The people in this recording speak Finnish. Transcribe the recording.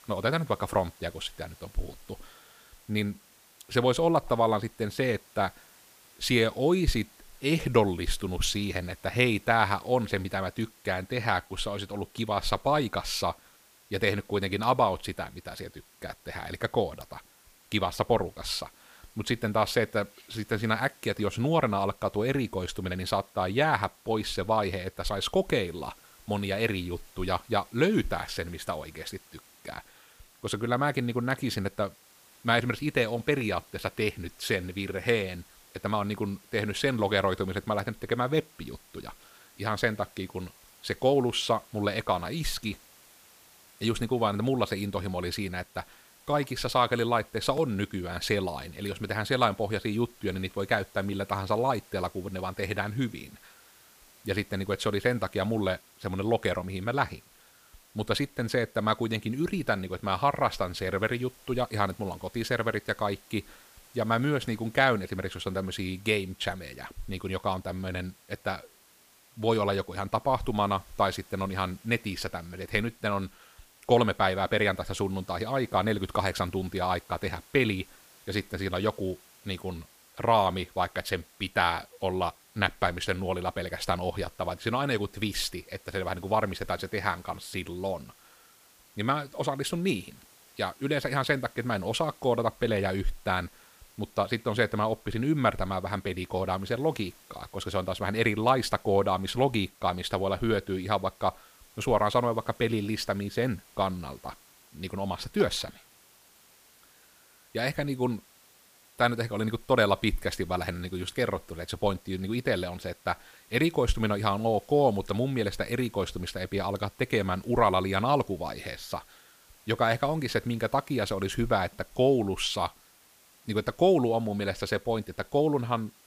no otetaan nyt vaikka fronttia, kun sitä nyt on puhuttu, niin se voisi olla tavallaan sitten se, että sie oisit ehdollistunut siihen, että hei, tämähän on se, mitä mä tykkään tehdä, kun sä oisit ollut kivassa paikassa ja tehnyt kuitenkin about sitä, mitä sie tykkää tehdä, eli koodata kivassa porukassa. Mutta sitten taas se, että sitten siinä äkkiä, että jos nuorena alkaa tuo erikoistuminen, niin saattaa jäädä pois se vaihe, että sais kokeilla monia eri juttuja ja löytää sen, mistä oikeasti tykkää. Koska kyllä mäkin niin näkisin, että mä esimerkiksi itse olen periaatteessa tehnyt sen virheen, että mä oon niin tehnyt sen logeroitumisen, että mä lähtenyt tekemään web -juttuja. Ihan sen takia, kun se koulussa mulle ekana iski, ja just niin kuin että mulla se intohimo oli siinä, että kaikissa saakelin laitteissa on nykyään selain, eli jos me tehdään selainpohjaisia juttuja, niin niitä voi käyttää millä tahansa laitteella, kun ne vaan tehdään hyvin. Ja sitten, niin kun, että se oli sen takia mulle semmoinen lokero, mihin mä lähdin. Mutta sitten se, että mä kuitenkin yritän, että mä harrastan serverijuttuja, ihan, että mulla on kotiserverit ja kaikki. Ja mä myös käyn, esimerkiksi jos on tämmöisiä gamechamejä, joka on tämmöinen, että voi olla joku ihan tapahtumana tai sitten on ihan netissä tämmöinen. Että hei nyt on kolme päivää perjantaista sunnuntaihin aikaa, 48 tuntia aikaa tehdä peli ja sitten siinä on joku raami, vaikka että sen pitää olla. Näppäimisten nuolilla pelkästään ohjattava. Että siinä on aina joku twisti, että se vähän niin kuin varmistetaan, että se tehdään kanssa silloin. Niin mä osallistun niihin. Ja yleensä ihan sen takia, että mä en osaa koodata pelejä yhtään, mutta sitten on se, että mä oppisin ymmärtämään vähän pelikoodaamisen logiikkaa, koska se on taas vähän erilaista koodaamislogiikkaa, mistä voi olla hyötyä ihan vaikka, no suoraan sanoen vaikka pelin listämisen kannalta, niin kuin omassa työssäni. Ja ehkä niin kuin tämä nyt ehkä oli niin kuin todella pitkästi vähän niinku just kerrottu, että se pointti niin itselle on se, että erikoistuminen on ihan ok, mutta mun mielestä erikoistumista ei pidä alkaa tekemään uralla liian alkuvaiheessa, joka ehkä onkin se, että minkä takia se olisi hyvä, että koulussa, niin että koulu on mun mielestä se pointti, että koulunhan,